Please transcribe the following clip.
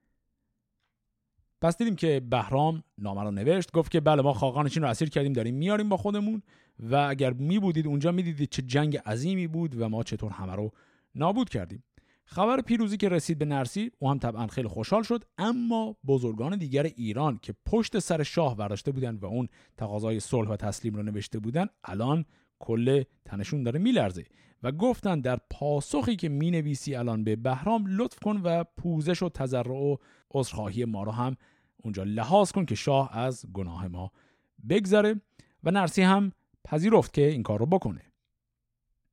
پس دیدیم که بهرام نامه رو نوشت گفت که بله ما خاقانشین رو اسیر کردیم داریم میاریم با خودمون و اگر می بودید اونجا میدیدید چه جنگ عظیمی بود و ما چطور همه رو نابود کردیم خبر پیروزی که رسید به نرسی او هم طبعا خیلی خوشحال شد اما بزرگان دیگر ایران که پشت سر شاه برداشته بودند و اون تقاضای صلح و تسلیم رو نوشته بودند الان کل تنشون داره میلرزه و گفتن در پاسخی که مینویسی الان به بهرام لطف کن و پوزش و تذرع و عذرخواهی ما رو هم اونجا لحاظ کن که شاه از گناه ما بگذره و نرسی هم پذیرفت که این کار رو بکنه